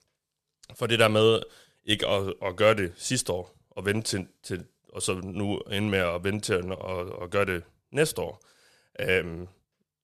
for det der med ikke at, at gøre det sidste år og vente til, til og så nu inde med at vente til at, at, at gøre det næste år Øhm,